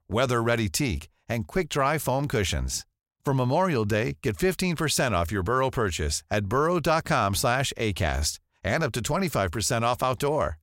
weather-ready teak, and quick-dry foam cushions. For Memorial Day, get 15% off your Burrow purchase at burrow.com/acast, and up to 25% off outdoor.